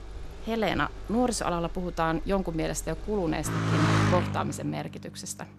Helena, nuorisoalalla puhutaan jonkun mielestä jo kuluneestikin kohtaamisen merkityksestä –